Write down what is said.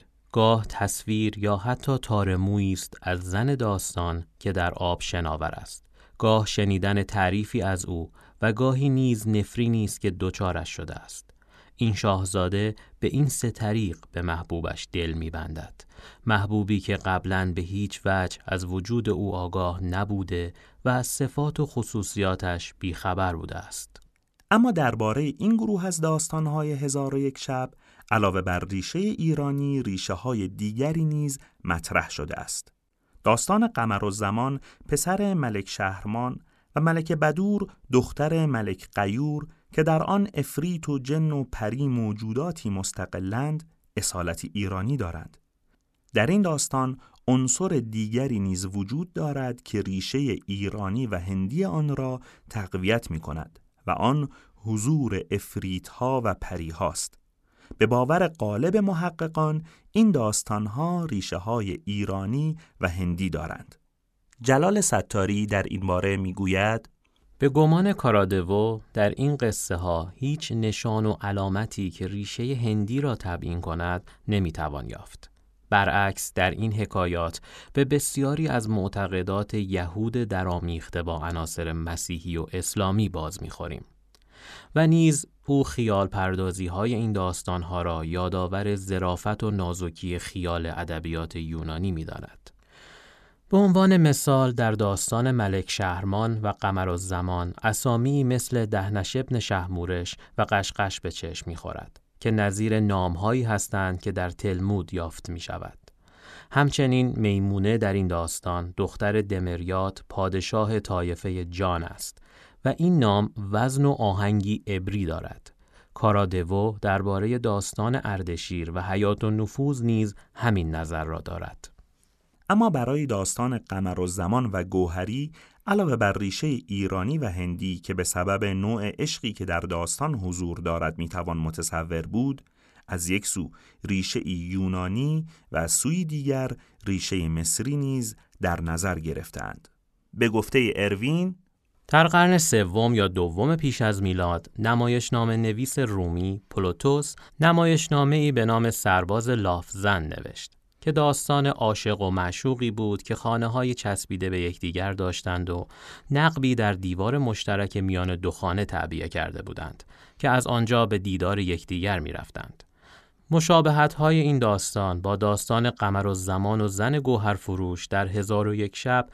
گاه تصویر یا حتی تار مویست است از زن داستان که در آب شناور است گاه شنیدن تعریفی از او و گاهی نیز نفری نیست که دوچارش شده است این شاهزاده به این سه طریق به محبوبش دل می‌بندد محبوبی که قبلا به هیچ وجه از وجود او آگاه نبوده و از صفات و خصوصیاتش بیخبر بوده است اما درباره این گروه از داستان‌های هزار و یک شب علاوه بر ریشه ای ایرانی ریشه های دیگری نیز مطرح شده است. داستان قمر و زمان پسر ملک شهرمان و ملک بدور دختر ملک قیور که در آن افریت و جن و پری موجوداتی مستقلند اصالت ایرانی دارند. در این داستان عنصر دیگری نیز وجود دارد که ریشه ای ایرانی و هندی آن را تقویت می کند و آن حضور افریت ها و پری هاست. به باور قالب محققان این داستانها ریشه‌های ریشه های ایرانی و هندی دارند جلال ستاری در این باره می گوید به گمان کارادوو در این قصه ها هیچ نشان و علامتی که ریشه هندی را تبیین کند نمی توان یافت برعکس در این حکایات به بسیاری از معتقدات یهود درآمیخته با عناصر مسیحی و اسلامی باز می‌خوریم. و نیز او خیال پردازی های این داستان ها را یادآور زرافت و نازکی خیال ادبیات یونانی می داند. به عنوان مثال در داستان ملک شهرمان و قمر و زمان اسامی مثل دهنشبن شهمورش و قشقش به چشم میخورد که نظیر نام هایی هستند که در تلمود یافت می شود. همچنین میمونه در این داستان دختر دمریات پادشاه طایفه جان است و این نام وزن و آهنگی ابری دارد. کارادو درباره داستان اردشیر و حیات و نفوذ نیز همین نظر را دارد. اما برای داستان قمر و زمان و گوهری علاوه بر ریشه ایرانی و هندی که به سبب نوع عشقی که در داستان حضور دارد میتوان متصور بود از یک سو ریشه یونانی و سوی دیگر ریشه مصری نیز در نظر گرفتند. به گفته اروین در قرن سوم یا دوم پیش از میلاد، نمایش نام نویس رومی پلوتوس نمایش ای به نام سرباز لاف زن نوشت که داستان عاشق و معشوقی بود که خانه های چسبیده به یکدیگر داشتند و نقبی در دیوار مشترک میان دو خانه تعبیه کرده بودند که از آنجا به دیدار یکدیگر می رفتند. مشابهت های این داستان با داستان قمر و زمان و زن گوهر فروش در هزار و یک شب